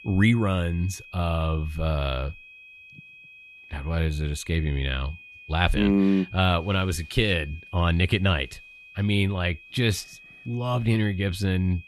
reruns of... Uh, God, why is it escaping me now? Laughing. Mm. Uh, when I was a kid on Nick at Night. I mean, like, just... Loved Henry Gibson.